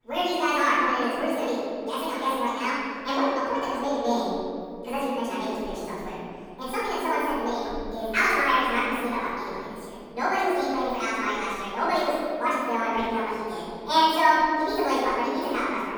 where these guys are coming into this. We're just going to be guessing. I'm guessing right now. And one a point that was made to me cuz as you mentioned I made those predictions on Twitter. And something that someone said to me is Alex Meyer is not going to sneak up on anybody this year. Nobody was game planning for Alex Meyer last year. Nobody was watching film and breaking down what he did. And so he beats a blaze butler and he beats a kyle Crutchmer,